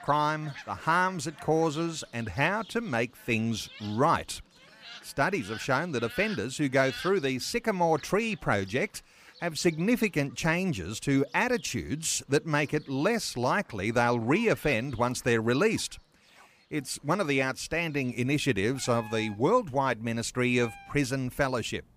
crime, the harms it causes, and how to make things right. Studies have shown that offenders who go through the Sycamore Tree Project have significant changes to attitudes that make it less likely they'll re-offend once they're released. It's one of the outstanding initiatives of the worldwide Ministry of Prison Fellowship.